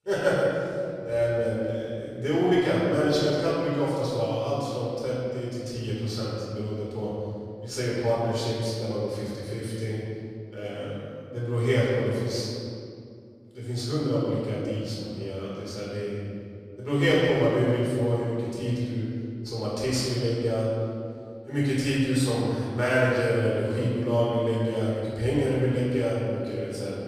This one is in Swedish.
Nej, men det är olika. Management cut brukar oftast vara allt från 30 till 10 procent beroende på. Vi säger partnerships där man går 50-50. Det beror helt på. Det finns, det finns hundra olika deals som man kan göra. Det är så här, det, det beror helt på vad du vill få, hur mycket tid du som artist vill lägga, hur mycket tid du som manager eller skibolag vill lägga, hur mycket pengar du vill lägga, hur mycket, du vet så här,